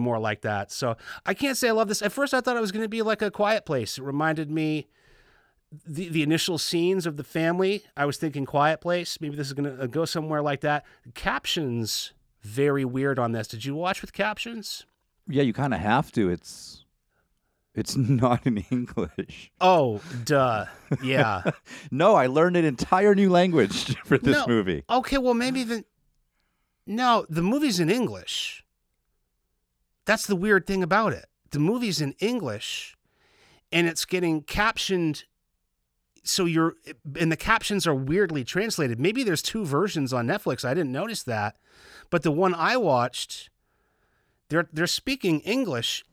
more like that. So, I can't say I love this. At first I thought it was going to be like a quiet place. It reminded me the the initial scenes of the family. I was thinking quiet place, maybe this is going to go somewhere like that. Captions very weird on this. Did you watch with captions? Yeah, you kind of have to. It's it's not in English. Oh, duh. Yeah. no, I learned an entire new language for this no. movie. Okay, well maybe the now the movies in english that's the weird thing about it the movies in english and it's getting captioned so you're and the captions are weirdly translated maybe there's two versions on netflix i didn't notice that but the one i watched they're they're speaking english